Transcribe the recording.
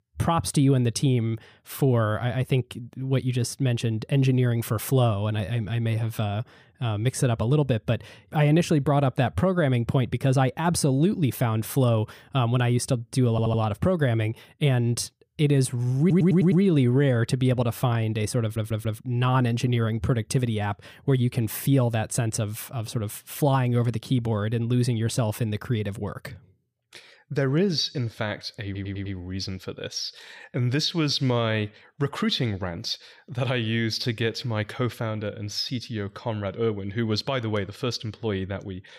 props to you and the team for, I think, what you just mentioned, engineering for flow. And I, I may have uh, uh, mixed it up a little bit, but I initially brought up that programming point because I absolutely found flow um, when I used to do a lot of programming. And it is really rare to be able to find a sort of non engineering productivity app where you can feel that sense of, of sort of flying over the keyboard and losing yourself in the creative work. There is, in fact, a reason for this. And this was my recruiting rant that I used to get my co founder and CTO, Conrad Irwin, who was, by the way, the first employee that we